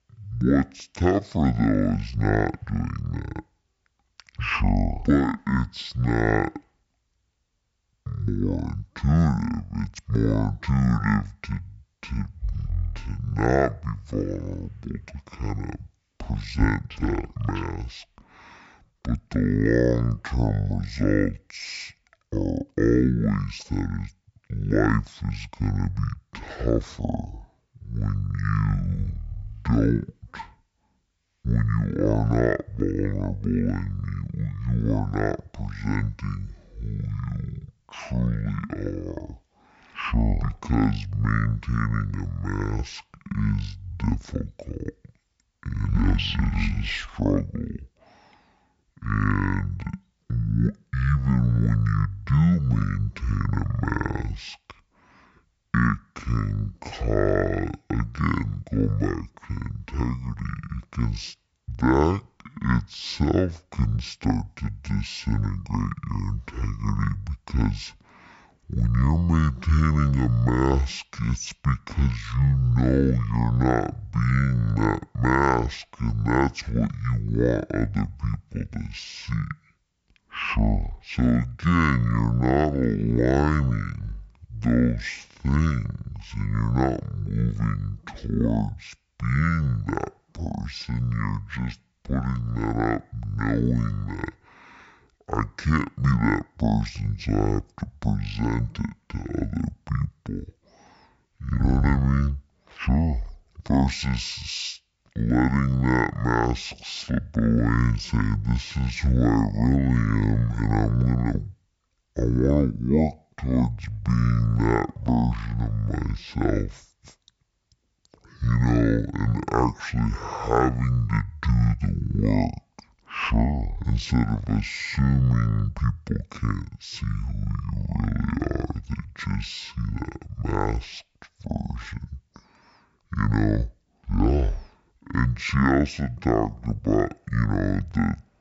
what's tougher though is not doing that sure but it's not more intuitive it's more intuitive to, to, mm-hmm. to not be vulnerable to kind of present Contact. that mask but the long term results are always that is, life is going to be tougher when you mm. don't when you are not vulnerable and you, you are not presenting who you truly are Sure. because maintaining a mask is difficult and yes, it, it, is it is a struggle and w- even when you do maintain a mask it can cause again going back to integrity it can that itself can start to disintegrate your integrity because when you're maintaining a mask it's because you know you're not being that mask and that's what you want other people to see Sure. So again, you're not aligning those things and you're not moving towards being that person. You're just putting that up, knowing that I can't be that person. So I have to present it to other people. You know what I mean? Sure. Versus letting that mask slip away and say, this is who I really am. And I'm going to, I want to work towards being that version of myself, you know, and actually having to do the work. Sure. Instead of assuming people can't see who you really are, they just see that masked version. You know? Yeah. And she also talked about, you know, the